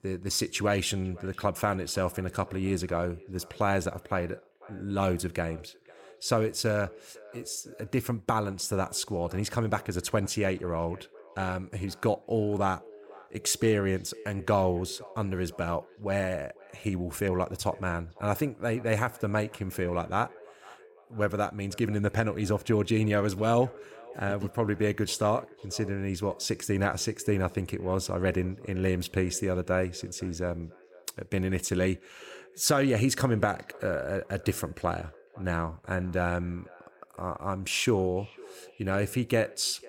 the the situation that the club found itself in a couple of years ago. There's players that have played loads of games. So it's a it's a different balance to that squad. And he's coming back as a 28-year-old um who's got all that experience and goals under his belt where he will feel like the top man. And I think they they have to make him feel like that, whether that means giving him the penalties off Jorginho as well. Uh, would probably be a good start considering he's what 16 out of 16 i think it was i read in, in liam's piece the other day since he's um, been in italy so yeah he's coming back a, a different player now and um, I, i'm sure you know if he gets